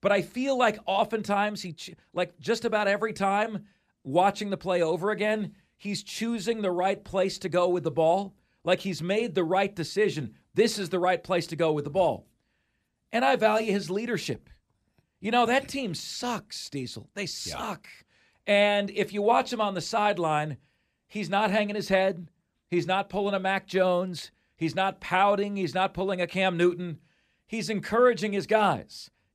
but I feel like oftentimes he like just about every time watching the play over again, he's choosing the right place to go with the ball, like he's made the right decision. This is the right place to go with the ball. And I value his leadership. You know, that team sucks, Diesel. They suck. Yeah. And if you watch him on the sideline, he's not hanging his head. He's not pulling a Mac Jones. He's not pouting. He's not pulling a Cam Newton. He's encouraging his guys.